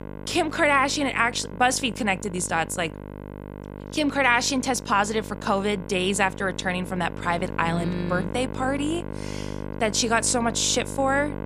Kim Kardashian and actually Buzzfeed connected these dots like Kim Kardashian tests positive for COVID days after returning from that private island mm. birthday party that she got so much shit for